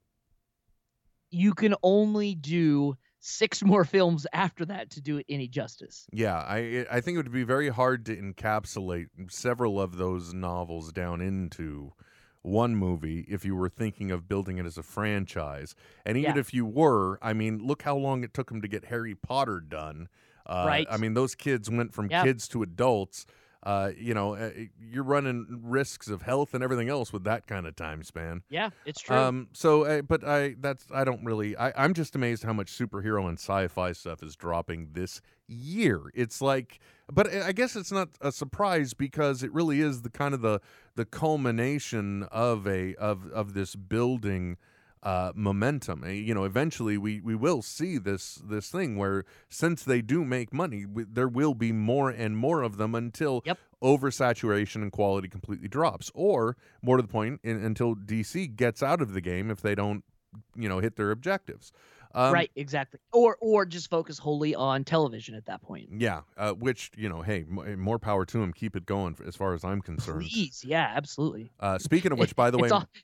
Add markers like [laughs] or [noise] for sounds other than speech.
You can only do six more films after that to do it any justice, yeah. i I think it would be very hard to encapsulate several of those novels down into one movie if you were thinking of building it as a franchise. And even yeah. if you were, I mean, look how long it took him to get Harry Potter done. Uh, right. I mean, those kids went from yep. kids to adults. Uh, you know uh, you're running risks of health and everything else with that kind of time span yeah it's true um, so uh, but i that's i don't really I, i'm just amazed how much superhero and sci-fi stuff is dropping this year it's like but i guess it's not a surprise because it really is the kind of the the culmination of a of of this building uh, momentum, uh, you know, eventually we, we will see this this thing where since they do make money, we, there will be more and more of them until yep. oversaturation and quality completely drops. Or more to the point, in, until DC gets out of the game if they don't, you know, hit their objectives. Um, right, exactly, or or just focus wholly on television at that point. Yeah, uh, which you know, hey, m- more power to him. Keep it going. For, as far as I'm concerned, Please. Yeah, absolutely. Uh, speaking of which, [laughs] it, by the way, a-